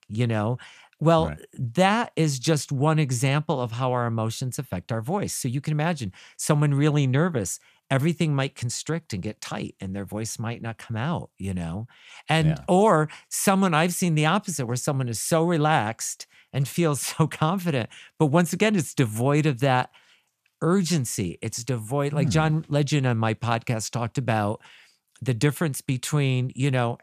you know? Well, right. that is just one example of how our emotions affect our voice. So you can imagine someone really nervous. Everything might constrict and get tight, and their voice might not come out, you know. And yeah. or someone I've seen the opposite where someone is so relaxed and feels so confident, but once again, it's devoid of that urgency. It's devoid, mm. like John Legend on my podcast talked about the difference between, you know,